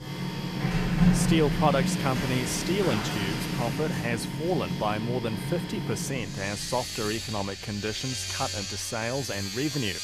Steel products company Steel and Tubes profit has fallen by more than 50% as softer economic conditions cut into sales and revenue.